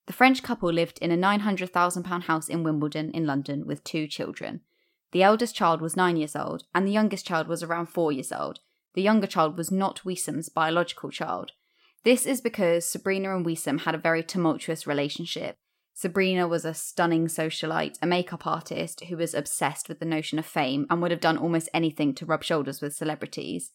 The French couple lived in a £900,000 house in Wimbledon in London with two children. The eldest child was nine years old, and the youngest child was around four years old. The younger child was not Weasome's biological child. This is because Sabrina and Weasome had a very tumultuous relationship. Sabrina was a stunning socialite, a makeup artist who was obsessed with the notion of fame and would have done almost anything to rub shoulders with celebrities.